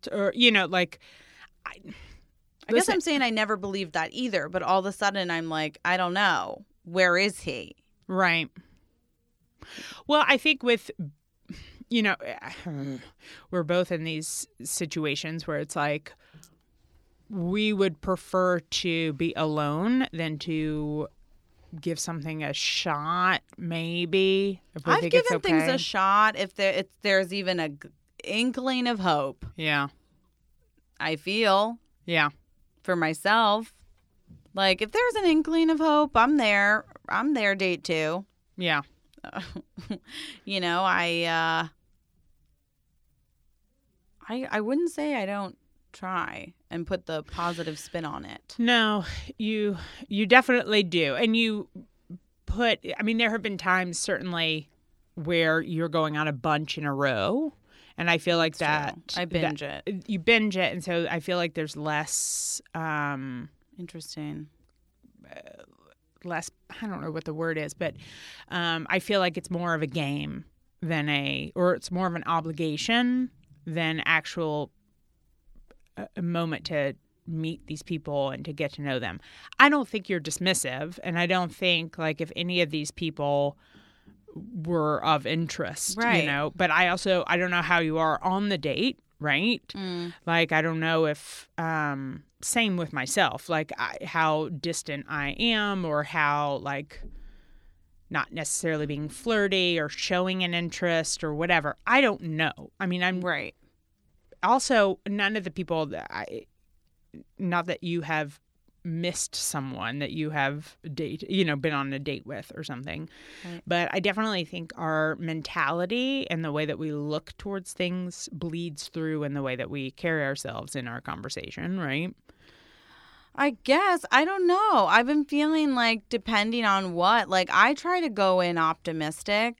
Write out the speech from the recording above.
or you know like I, Listen, I guess I'm saying I never believed that either, but all of a sudden I'm like I don't know where is he right well i think with you know we're both in these situations where it's like we would prefer to be alone than to give something a shot maybe i've think given it's okay. things a shot if, there, if there's even an g- inkling of hope yeah i feel yeah for myself like if there's an inkling of hope i'm there i'm there date two yeah you know i uh i i wouldn't say i don't try and put the positive spin on it no you you definitely do and you put i mean there have been times certainly where you're going on a bunch in a row and i feel like That's that true. i binge that, it you binge it and so i feel like there's less um Interesting. Less, I don't know what the word is, but um, I feel like it's more of a game than a, or it's more of an obligation than actual a moment to meet these people and to get to know them. I don't think you're dismissive. And I don't think like if any of these people were of interest, right. you know, but I also, I don't know how you are on the date, right? Mm. Like I don't know if, um, same with myself, like I, how distant I am, or how, like, not necessarily being flirty or showing an interest or whatever. I don't know. I mean, I'm right. Also, none of the people that I, not that you have missed someone that you have date you know been on a date with or something right. but i definitely think our mentality and the way that we look towards things bleeds through in the way that we carry ourselves in our conversation right i guess i don't know i've been feeling like depending on what like i try to go in optimistic